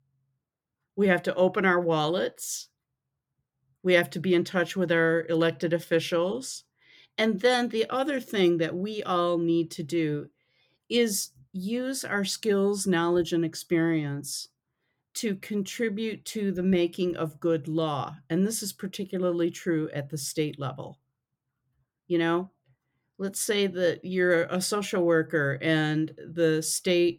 We have to open our wallets, we have to be in touch with our elected officials. And then the other thing that we all need to do is use our skills, knowledge, and experience to contribute to the making of good law and this is particularly true at the state level you know let's say that you're a social worker and the